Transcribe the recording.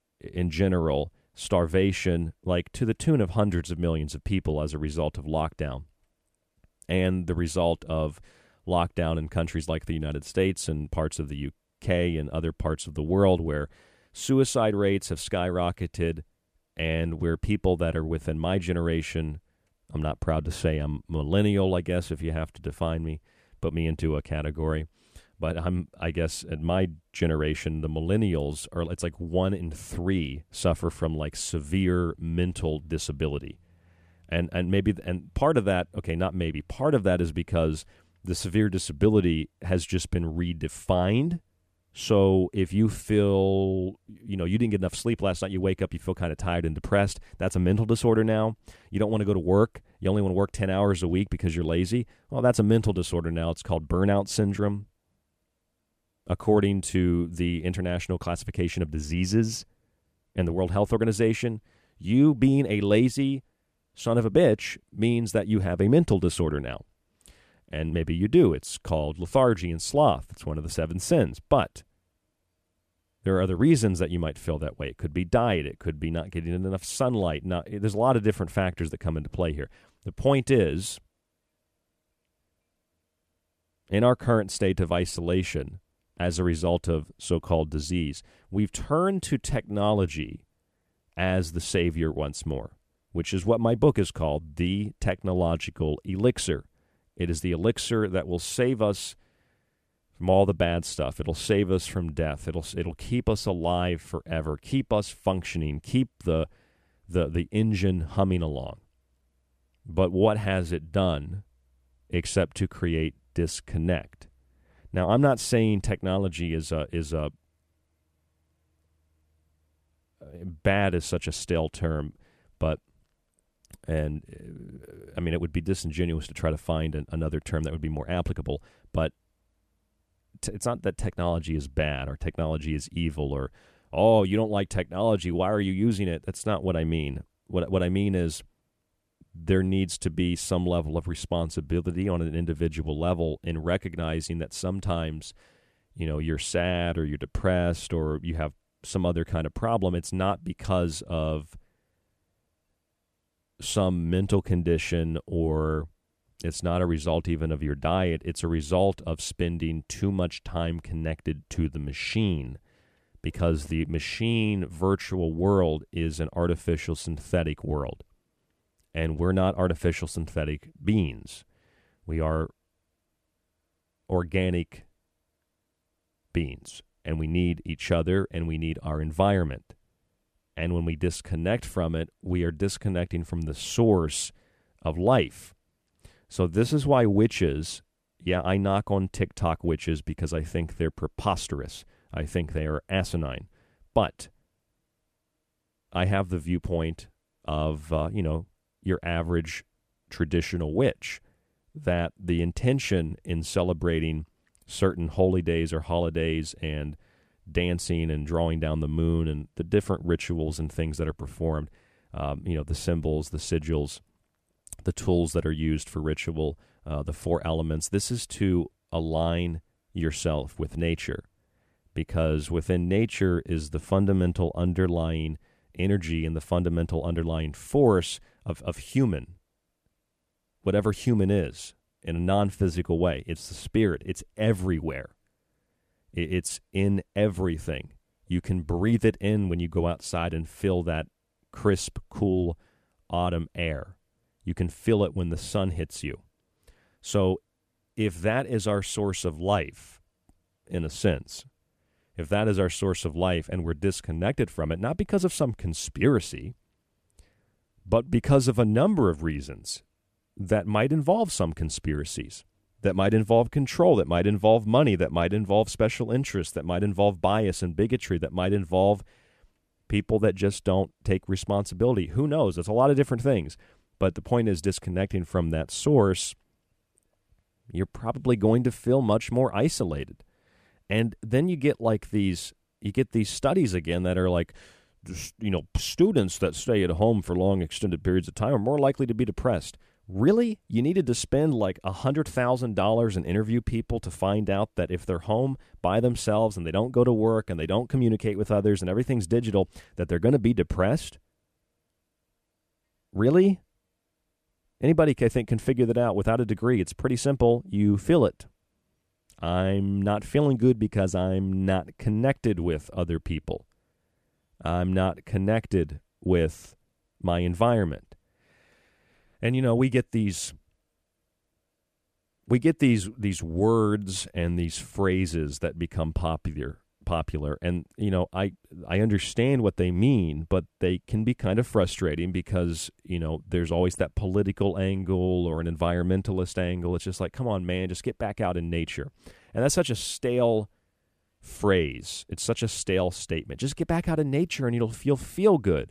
in general, starvation like to the tune of hundreds of millions of people as a result of lockdown and the result of lockdown in countries like the United States and parts of the UK and other parts of the world, where suicide rates have skyrocketed, and where people that are within my generation, I'm not proud to say I'm millennial, I guess, if you have to define me, put me into a category but i'm I guess at my generation, the millennials are it's like one in three suffer from like severe mental disability and and maybe and part of that okay, not maybe part of that is because the severe disability has just been redefined. So, if you feel, you know, you didn't get enough sleep last night, you wake up, you feel kind of tired and depressed. That's a mental disorder now. You don't want to go to work. You only want to work 10 hours a week because you're lazy. Well, that's a mental disorder now. It's called burnout syndrome. According to the International Classification of Diseases and the World Health Organization, you being a lazy son of a bitch means that you have a mental disorder now. And maybe you do. It's called lethargy and sloth. It's one of the seven sins. But there are other reasons that you might feel that way. It could be diet, it could be not getting enough sunlight. Not, there's a lot of different factors that come into play here. The point is in our current state of isolation as a result of so called disease, we've turned to technology as the savior once more, which is what my book is called The Technological Elixir it is the elixir that will save us from all the bad stuff it'll save us from death it'll it'll keep us alive forever keep us functioning keep the the the engine humming along but what has it done except to create disconnect now i'm not saying technology is a, is a bad is such a stale term but and i mean it would be disingenuous to try to find an, another term that would be more applicable but t- it's not that technology is bad or technology is evil or oh you don't like technology why are you using it that's not what i mean what what i mean is there needs to be some level of responsibility on an individual level in recognizing that sometimes you know you're sad or you're depressed or you have some other kind of problem it's not because of some mental condition or it's not a result even of your diet it's a result of spending too much time connected to the machine because the machine virtual world is an artificial synthetic world and we're not artificial synthetic beings we are organic beings and we need each other and we need our environment And when we disconnect from it, we are disconnecting from the source of life. So, this is why witches, yeah, I knock on TikTok witches because I think they're preposterous. I think they are asinine. But I have the viewpoint of, uh, you know, your average traditional witch that the intention in celebrating certain holy days or holidays and Dancing and drawing down the moon, and the different rituals and things that are performed, Um, you know, the symbols, the sigils, the tools that are used for ritual, uh, the four elements. This is to align yourself with nature because within nature is the fundamental underlying energy and the fundamental underlying force of, of human, whatever human is in a non physical way. It's the spirit, it's everywhere it's in everything you can breathe it in when you go outside and feel that crisp cool autumn air you can feel it when the sun hits you so if that is our source of life in a sense if that is our source of life and we're disconnected from it not because of some conspiracy but because of a number of reasons that might involve some conspiracies that might involve control that might involve money that might involve special interests that might involve bias and bigotry that might involve people that just don't take responsibility who knows it's a lot of different things but the point is disconnecting from that source you're probably going to feel much more isolated and then you get like these you get these studies again that are like just you know students that stay at home for long extended periods of time are more likely to be depressed Really, you needed to spend like a hundred thousand dollars and interview people to find out that if they're home by themselves and they don't go to work and they don't communicate with others and everything's digital, that they're going to be depressed. Really? Anybody, I think, can figure that out without a degree. It's pretty simple. You feel it. I'm not feeling good because I'm not connected with other people. I'm not connected with my environment and you know we get these we get these these words and these phrases that become popular popular and you know i i understand what they mean but they can be kind of frustrating because you know there's always that political angle or an environmentalist angle it's just like come on man just get back out in nature and that's such a stale phrase it's such a stale statement just get back out in nature and you'll feel feel good